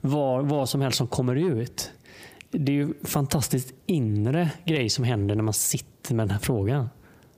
vad som helst som kommer ut. Det är ju fantastiskt inre grej som händer när man sitter med den här frågan.